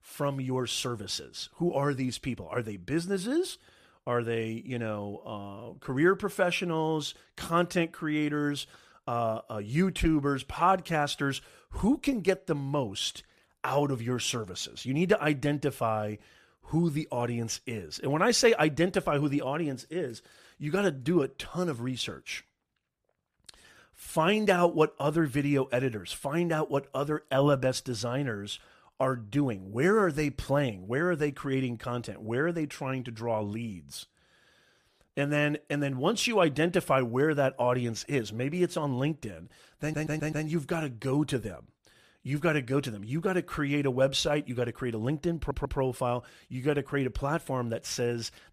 from your services? Who are these people? Are they businesses? Are they, you know, uh, career professionals, content creators, uh, uh, YouTubers, podcasters? Who can get the most out of your services? You need to identify who the audience is. And when I say identify who the audience is, you got to do a ton of research find out what other video editors find out what other lms designers are doing where are they playing where are they creating content where are they trying to draw leads and then and then once you identify where that audience is maybe it's on linkedin then you've got to go to them You've got to go to them. You got to create a website. You got to create a LinkedIn profile. You got to create a platform that says